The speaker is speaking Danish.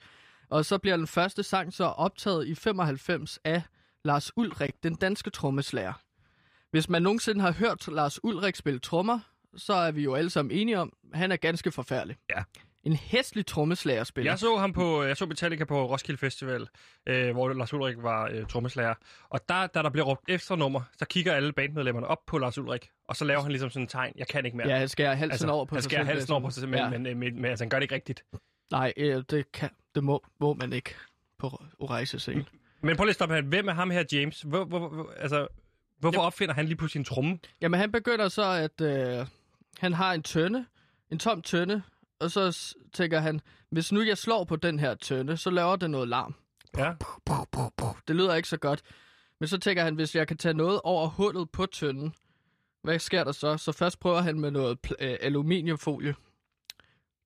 Og så bliver den første sang så optaget i 95 af Lars Ulrik, den danske trommeslager. Hvis man nogensinde har hørt Lars Ulrik spille trommer, så er vi jo alle sammen enige om, at han er ganske forfærdelig. Ja. En hestlig trommeslager spiller. Jeg så ham på, jeg så Metallica på Roskilde Festival, øh, hvor Lars Ulrik var trummeslager. Øh, trommeslager. Og der, da der bliver råbt efter nummer, så kigger alle bandmedlemmerne op på Lars Ulrik. Og så laver han ligesom sådan en tegn, jeg kan ikke mere. Ja, jeg skærer halsen, altså, over, på han person, halsen over på sig selv. Han skærer over på sig selv, men, ja. men, men altså, han gør det ikke rigtigt. Nej, øh, det, kan, det må, må man ikke på rejse scenen. Men, men på lige at stoppe Hvem er ham her, James? Hvor, hvor, hvor, altså, hvorfor ja. opfinder han lige på sin tromme? Jamen, han begynder så, at øh, han har en tønde. En tom tønde, og så tænker han, hvis nu jeg slår på den her tønde, så laver det noget larm. Ja. Det lyder ikke så godt. Men så tænker han, hvis jeg kan tage noget over hullet på tønden, hvad sker der så? Så først prøver han med noget aluminiumfolie.